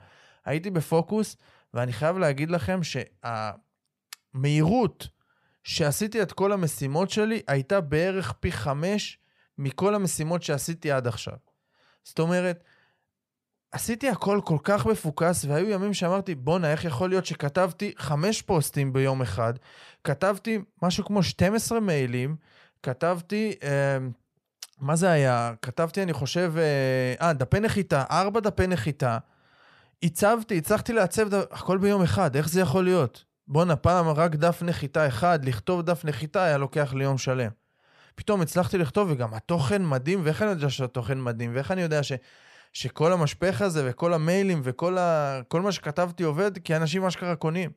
בפוקוס, ואני חייב להגיד לכם שהמהירות שעשיתי את כל המשימות שלי הייתה בערך פי חמש מכל המשימות שעשיתי עד עכשיו. זאת אומרת, עשיתי הכל כל כך מפוקס, והיו ימים שאמרתי, בואנה, איך יכול להיות שכתבתי חמש פוסטים ביום אחד, כתבתי משהו כמו 12 מיילים, כתבתי, אה, מה זה היה? כתבתי, אני חושב, אה, דפי נחיתה, ארבע דפי נחיתה. הצבתי, הצלחתי לעצב את הכל ביום אחד, איך זה יכול להיות? בואנה, פעם רק דף נחיתה אחד, לכתוב דף נחיתה היה לוקח לי יום שלם. פתאום הצלחתי לכתוב, וגם התוכן מדהים, ואיך אני יודע שהתוכן מדהים, ואיך אני יודע ש, שכל המשפך הזה, וכל המיילים, וכל ה, כל מה שכתבתי עובד, כי אנשים אשכרה קונים.